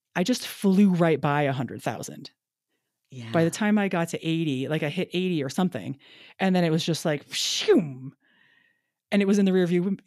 i just flew right by 100000 yeah. By the time I got to 80, like I hit 80 or something. And then it was just like phew, and it was in the rearview